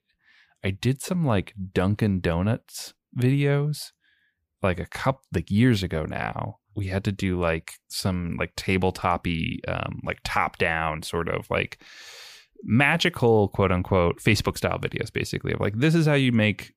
I did some like dunkin' donuts videos like a couple like years ago now we had to do like some like tabletopy um like top down sort of like magical quote unquote facebook style videos basically of like this is how you make